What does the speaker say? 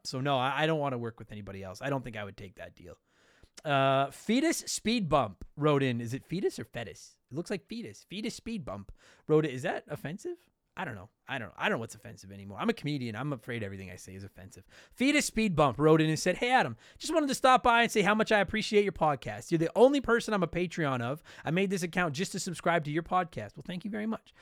So no, I, I don't want to work with anybody else. I don't think I would take that deal. Uh fetus speed bump road in. Is it fetus or fetus? It looks like fetus. Fetus speed bump. Rhoda, is that offensive? I don't, know. I don't know i don't know what's offensive anymore i'm a comedian i'm afraid everything i say is offensive fetus speed bump wrote in and said hey adam just wanted to stop by and say how much i appreciate your podcast you're the only person i'm a patreon of i made this account just to subscribe to your podcast well thank you very much